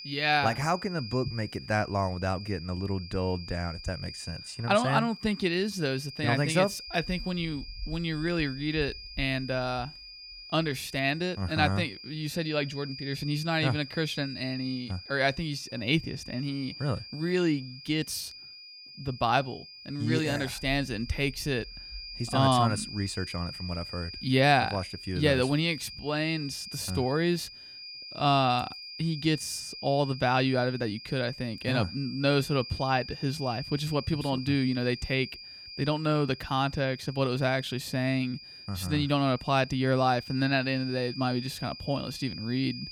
yeah like how can the book make it that long without getting a little dulled down if that makes sense you know what I, don't, saying? I don't think it is though is the thing i think, think so? it's i think when you when you really read it and uh Understand it, uh-huh. and I think you said you like Jordan Peterson. He's not yeah. even a Christian, and he uh-huh. or I think he's an atheist. And he really, really gets the Bible and yeah. really understands it and takes it. He's done um, a ton of research on it, from what I've heard. Yeah, I've watched a few yeah. That when he explains the uh-huh. stories, uh, he gets all the value out of it that you could, I think, uh-huh. and uh, knows how to apply it to his life, which is what people awesome. don't do. You know, they take. They don't know the context of what it was actually saying. Uh-huh. So then you don't know how to apply it to your life. And then at the end of the day, it might be just kind of pointless to even read.